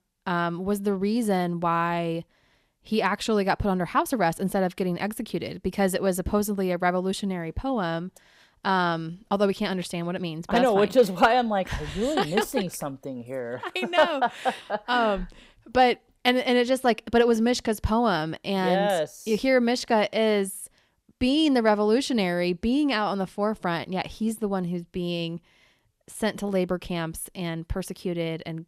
um, was the reason why he actually got put under house arrest instead of getting executed because it was supposedly a revolutionary poem. Um, although we can't understand what it means but I that's know fine. which is why I'm like I'm really missing like, something here I know um, but and and it just like but it was Mishka's poem and yes. you hear Mishka is being the revolutionary being out on the forefront yet he's the one who's being sent to labor camps and persecuted and